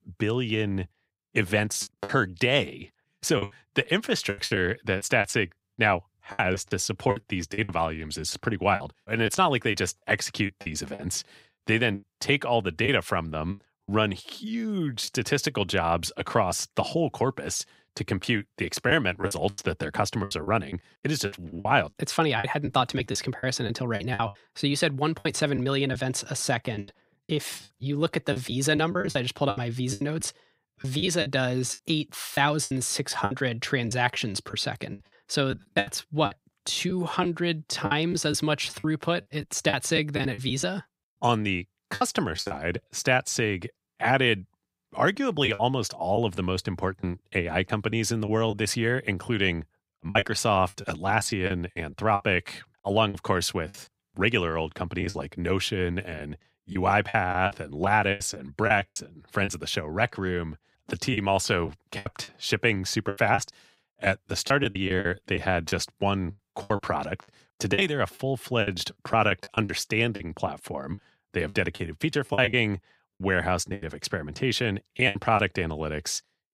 billion. Events per day. So the infrastructure that Statsig now has to support these data volumes is pretty wild. And it's not like they just execute these events, they then take all the data from them, run huge statistical jobs across the whole corpus to compute the experiment results that their customers are running. It is just wild. It's funny, I hadn't thought to make this comparison until right now. So you said 1.7 million events a second. If you look at the visa numbers, I just pulled up my visa notes. Visa does 8,600 transactions per second. So that's what, 200 times as much throughput at Statsig than at Visa? On the customer side, Statsig added arguably almost all of the most important AI companies in the world this year, including Microsoft, Atlassian, Anthropic, along, of course, with regular old companies like Notion and UiPath and Lattice and Brex and Friends of the Show Rec Room. The team also kept shipping super fast. At the start of the year, they had just one core product. Today, they're a full fledged product understanding platform. They have dedicated feature flagging, warehouse native experimentation, and product analytics.